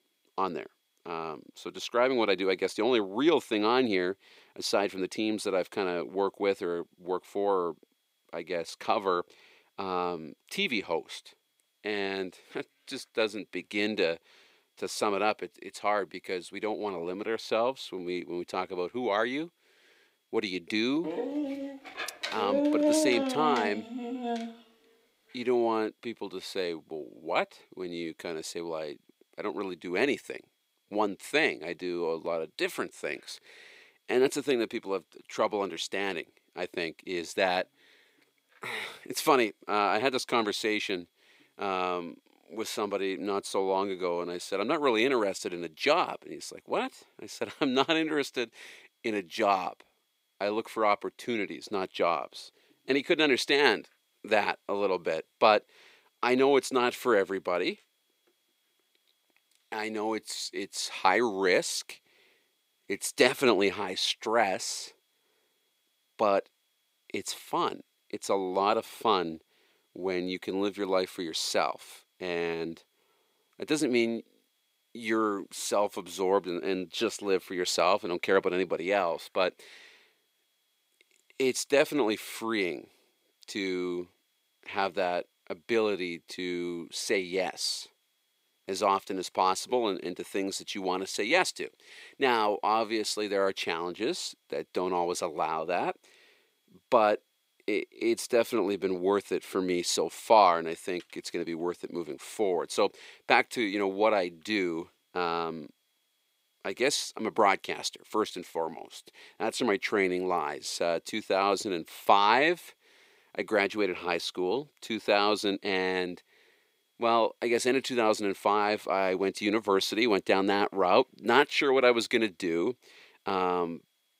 on there. Um, so, describing what I do, I guess the only real thing on here, aside from the teams that I've kind of worked with or work for, or I guess, cover, um, TV host. And that just doesn't begin to, to sum it up. It, it's hard because we don't want to limit ourselves when we, when we talk about who are you, what do you do? Um, but at the same time, you don't want people to say, well, what? When you kind of say, well, I, I don't really do anything. One thing, I do a lot of different things. And that's the thing that people have trouble understanding, I think, is that it's funny. Uh, I had this conversation um, with somebody not so long ago, and I said, I'm not really interested in a job. And he's like, What? I said, I'm not interested in a job. I look for opportunities, not jobs. And he couldn't understand that a little bit. But I know it's not for everybody. I know it's, it's high risk, it's definitely high stress, but it's fun. It's a lot of fun when you can live your life for yourself. And it doesn't mean you're self absorbed and, and just live for yourself and don't care about anybody else, but it's definitely freeing to have that ability to say yes as often as possible and, and to things that you want to say yes to. Now, obviously, there are challenges that don't always allow that, but. It's definitely been worth it for me so far, and I think it's going to be worth it moving forward. So, back to you know what I do. Um, I guess I'm a broadcaster first and foremost. That's where my training lies. Uh, 2005, I graduated high school. 2000 and well, I guess end of 2005, I went to university. Went down that route. Not sure what I was going to do, um,